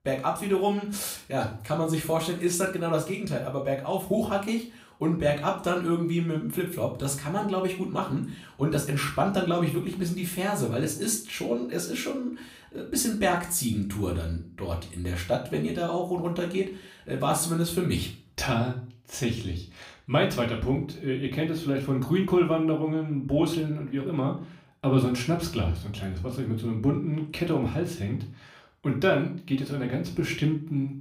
Bergab wiederum, ja, kann man sich vorstellen, ist das halt genau das Gegenteil, aber bergauf hochhackig und bergab dann irgendwie mit einem Flipflop, das kann man, glaube ich, gut machen. Und das entspannt dann, glaube ich, wirklich ein bisschen die Ferse, weil es ist schon, es ist schon ein bisschen Bergziegentour dann dort in der Stadt, wenn ihr da auch und runter geht wenn zumindest für mich. Tatsächlich. Mein zweiter Punkt, ihr kennt es vielleicht von Grünkohlwanderungen, Boseln und wie auch immer, aber so ein Schnapsglas, so ein kleines, was euch mit so einer bunten Kette um den Hals hängt. Und dann geht ihr zu einer ganz bestimmten